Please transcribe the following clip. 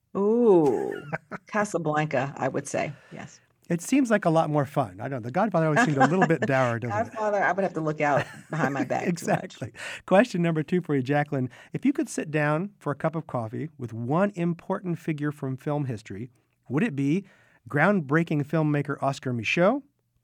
Ooh, Casablanca. I would say yes. It seems like a lot more fun. I don't. The Godfather always seemed a little bit dour. didn't Godfather. It? I would have to look out behind my back. exactly. Question number two for you, Jacqueline. If you could sit down for a cup of coffee with one important figure from film history, would it be groundbreaking filmmaker Oscar Michaud